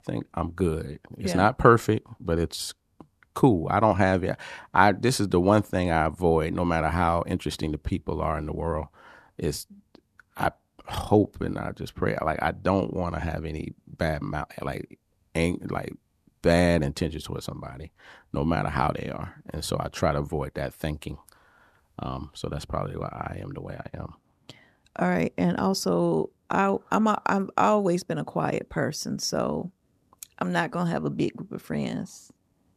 think I'm good. It's yeah. not perfect, but it's cool. I don't have it. I this is the one thing I avoid no matter how interesting the people are in the world is I hope and I just pray like I don't want to have any bad mouth, like ain't like bad intentions towards somebody no matter how they are. And so I try to avoid that thinking. Um so that's probably why I am the way I am. All right, and also i I'm have always been a quiet person, so I'm not gonna have a big group of friends